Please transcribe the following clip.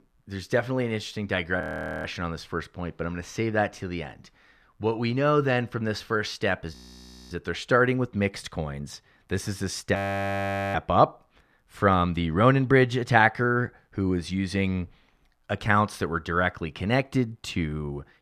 there's definitely an interesting digression on this first point but i'm going to save that till the end what we know then from this first step is that they're starting with mixed coins this is a step up from the ronin bridge attacker who was using accounts that were directly connected to